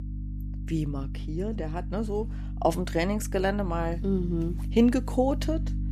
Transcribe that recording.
Wie markieren? Der hat nur ne, so auf dem Trainingsgelände mal mhm. hingekotet